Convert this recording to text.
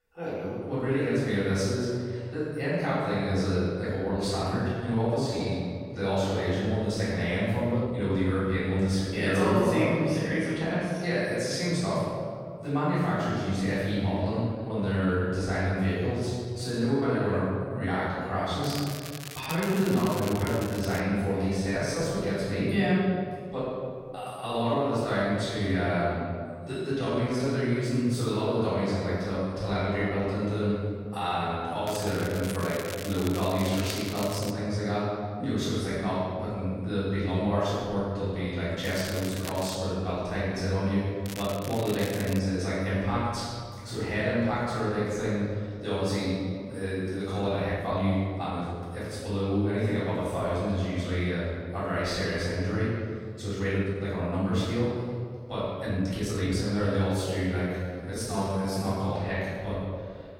I don't know. What really gets me with of this is the end cap thing is a like a world standard. You know, obviously, the Australasian one, they stick an A in front of it, you know, the European one, they stick yeah, Euro in front of it. It's all the same series of tests. Yeah, it's the same stuff. The manufacturers use FE modelling when they're designing vehicles, so they know how they're going to react in crashes. How do they not know how to design for these tests? That's what gets me. Yeah, but a lot of it is down to um, the the dummies that they're using. So a lot of the dummies have like te- telemetry built into them, and obviously they're looking for like load values for seatbelts and things like that. You know, so it's like not putting there'll be lumbar support there'll be like chest loads across where the belt tightens in on you but one of the big things is like impacts so head impacts are a big thing they obviously they call it a hick value and if it's below anything above a thousand is usually a, a very serious injury so it's rated like on a number scale but in the case that Lee was in there they also do like it's not it's not called heck but